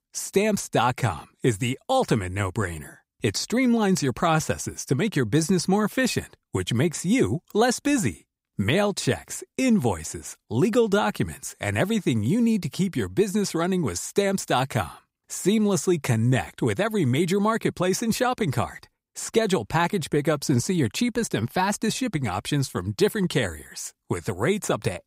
stamps.com is the ultimate no brainer. It streamlines your processes to make your business more efficient, which makes you less busy. Mail checks, invoices, legal documents, and everything you need to keep your business running with stamps.com seamlessly connect with every major marketplace and shopping cart. Schedule package pickups and see your cheapest and fastest shipping options from different carriers. With rates up to